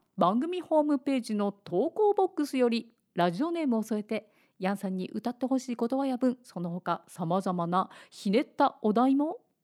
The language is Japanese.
番組ホームページの投稿ボックスよりラジオネームを添えてヤンさんに歌ってほしい言葉や文その他さまざまなひねったお題も